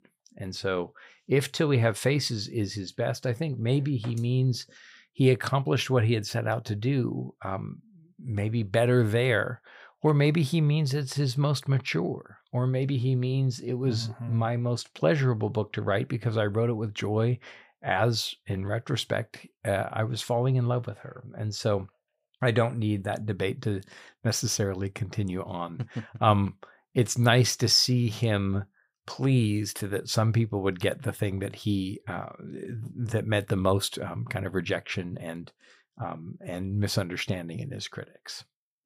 And so if Till We Have Faces is his best, I think maybe he means he accomplished what he had set out to do, um, maybe better there or maybe he means it's his most mature or maybe he means it was mm-hmm. my most pleasurable book to write because i wrote it with joy as in retrospect uh, i was falling in love with her and so i don't need that debate to necessarily continue on um, it's nice to see him pleased that some people would get the thing that he uh, that met the most um, kind of rejection and, um, and misunderstanding in his critics